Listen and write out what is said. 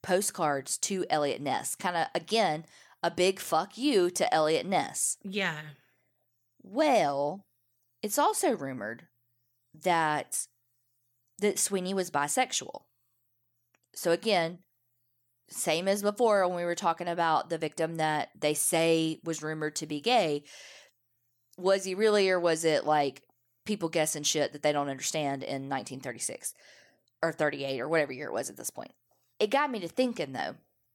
postcards to Elliot Ness, kind of again a big fuck you to Elliot Ness. Yeah. Well, it's also rumored that. That Sweeney was bisexual. So, again, same as before when we were talking about the victim that they say was rumored to be gay, was he really, or was it like people guessing shit that they don't understand in 1936 or 38 or whatever year it was at this point? It got me to thinking though,